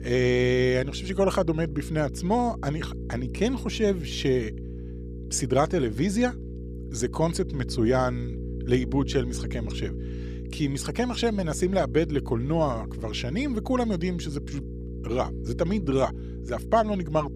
אני חושב שכל אחד עומד בפני עצמו. אני, אני כן חושב ש... סדרת טלוויזיה זה קונספט מצוין לעיבוד של משחקי מחשב. כי משחקי מחשב מנסים לאבד לקולנוע כבר שנים, וכולם יודעים שזה פשוט רע. זה תמיד רע. זה אף פעם לא נגמר